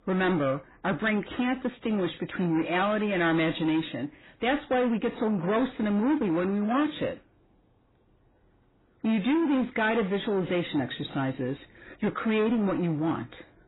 Remember, our brain can't distinguish between reality and our imagination. That's why we get so engrossed in a movie when we watch it. When you do these guided visualization exercises, you're creating what you want.